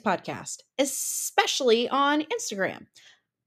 podcast, especially on Instagram.